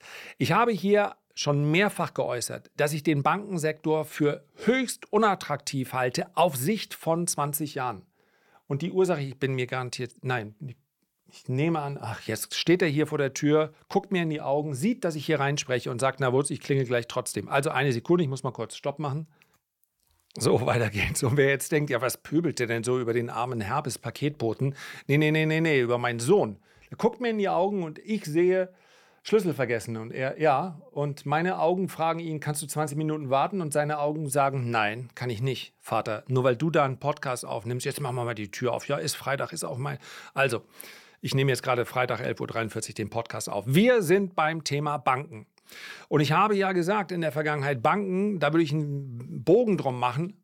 Ich habe hier schon mehrfach geäußert, dass ich den Bankensektor für höchst unattraktiv halte auf Sicht von 20 Jahren. Und die Ursache, ich bin mir garantiert, nein. Ich ich nehme an, ach, jetzt steht er hier vor der Tür, guckt mir in die Augen, sieht, dass ich hier reinspreche und sagt, na, Wutz, ich klinge gleich trotzdem. Also eine Sekunde, ich muss mal kurz Stopp machen. So, weiter geht's. Und wer jetzt denkt, ja, was pöbelt der denn so über den armen Herbes-Paketboten? Nee, nee, nee, nee, nee, über meinen Sohn. Er guckt mir in die Augen und ich sehe Schlüssel vergessen. Und er, ja, und meine Augen fragen ihn, kannst du 20 Minuten warten? Und seine Augen sagen, nein, kann ich nicht, Vater. Nur weil du da einen Podcast aufnimmst. Jetzt machen wir mal, mal die Tür auf. Ja, ist Freitag, ist auch mal. Also. Ich nehme jetzt gerade Freitag 11.43 Uhr den Podcast auf. Wir sind beim Thema Banken. Und ich habe ja gesagt, in der Vergangenheit Banken, da würde ich einen Bogen drum machen.